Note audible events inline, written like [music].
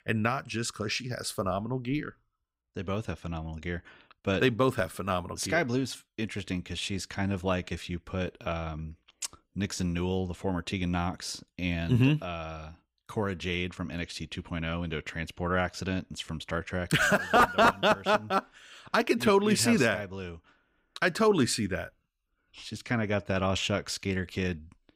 and not just because she has phenomenal gear. They both have phenomenal gear. But they both have phenomenal Sky gear. Sky Blue's interesting cause she's kind of like if you put um Nixon Newell, the former Tegan Knox, and mm-hmm. uh Cora Jade from NXT 2.0 into a transporter accident. It's from Star Trek. [laughs] I can you, totally see that. Blue. I totally see that. She's kind of got that all shuck skater kid,